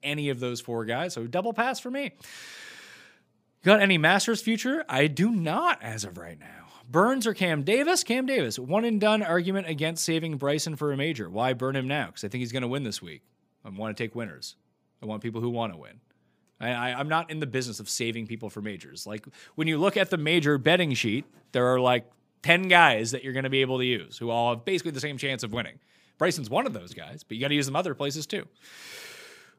any of those four guys, so double pass for me. Got any masters future? I do not as of right now. Burns or Cam Davis? Cam Davis, one and done argument against saving Bryson for a major. Why burn him now? Because I think he's going to win this week. I want to take winners. I want people who want to win. I, I, I'm not in the business of saving people for majors. Like when you look at the major betting sheet, there are like 10 guys that you're going to be able to use who all have basically the same chance of winning. Bryson's one of those guys, but you got to use them other places too.